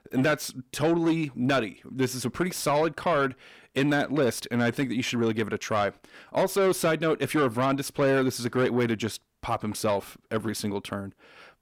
And that's totally nutty. This is a pretty solid card in that list, and I think that you should really give it a try. Also, side note if you're a Vrondis player, this is a great way to just pop himself every single turn.